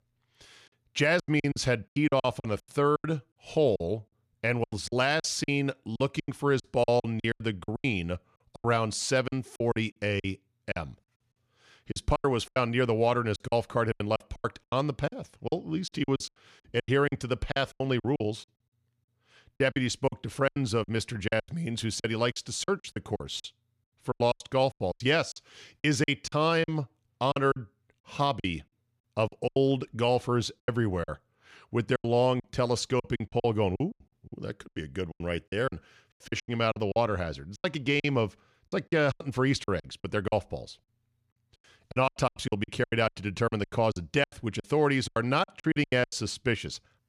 Jasmines had teed off on a third hole and was last seen looking for his ball near the green around seven forty AM. His putter was found near the water and his golf cart had been left parked on the path. Well, at least he was adhering to the path only rules. Deputy spoke to friends of Mr. Jasmine's who said he likes to search the course for lost golf balls. Yes, is a time honored hobby of old golfers everywhere with their long telescoping pole going, ooh, ooh, that could be a good one right there, and fishing them out of the water hazard. It's like a game of, it's like uh, hunting for Easter eggs, but they're golf balls. An autopsy will be carried out to determine the cause of death, which authorities are not treating as suspicious.